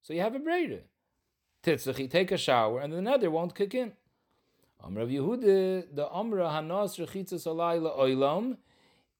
So you have a braid. Titzuchi take a shower and the nether won't kick in. Amr av Yehuda, da Amr ha-nas rechitzes olai le-oilam,